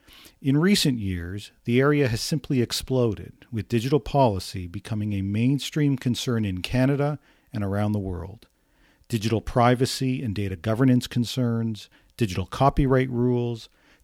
In recent years, the area has simply exploded, with digital policy becoming a mainstream concern in Canada and around the world. Digital privacy and data governance concerns, digital copyright rules,